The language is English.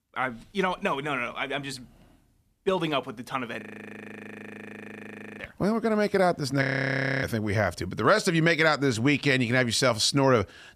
i've you know no no no, no I, i'm just Building up with a ton of envy there. Well, we're going to make it out this next I think we have to. But the rest of you make it out this weekend, you can have yourself snort a snort of